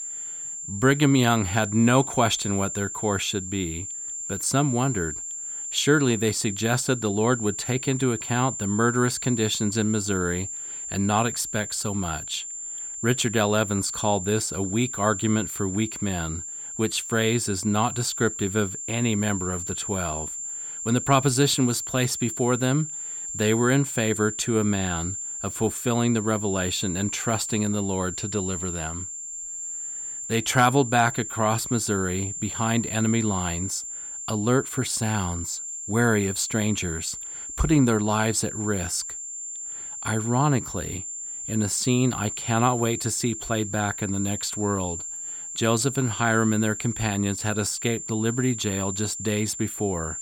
brigham young had no question what their course should be but some wondered Surely they suggested the Lord would take into account the murderous conditions in Missouri and not expect so much. Richard L. Evans called this a weak argument for weak men, which phrase is not descriptive of any member of the Twelve. When the proposition was placed before them, they were in favor, to a man, of fulfilling the revelation and trusting in the Lord to deliver them. They traveled back across Missouri behind enemy lines. Alert for sounds, wary of strangers, putting their lives at risk. Ironically, in a scene I cannot wait to see played back in the next world, Joseph and Hiram and their companions had escaped the Liberty Jail just days before,